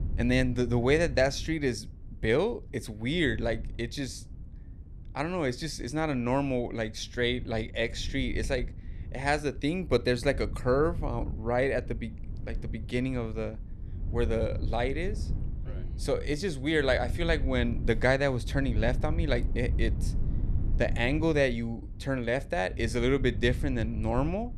And then the, the way that that street is built, it's weird. Like it just i don't know it's just it's not a normal like straight like x street it's like it has a thing but there's like a curve uh, right at the be like the beginning of the where the light is right. so it's just weird like i feel like when the guy that was turning left on me like it, it's the angle that you turn left at is a little bit different than normal